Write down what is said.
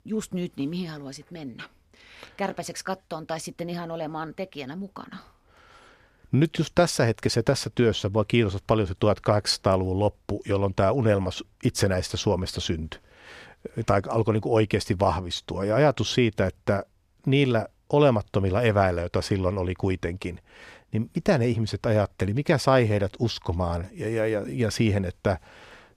just nyt, niin mihin haluaisit mennä? Kärpäiseksi kattoon tai sitten ihan olemaan tekijänä mukana? Nyt just tässä hetkessä ja tässä työssä voi kiinnostaa paljon se 1800-luvun loppu, jolloin tämä unelma itsenäistä Suomesta syntyi tai alkoi niin oikeasti vahvistua. ja Ajatus siitä, että niillä olemattomilla eväillä, joita silloin oli kuitenkin, niin mitä ne ihmiset ajatteli? Mikä sai heidät uskomaan ja, ja, ja siihen, että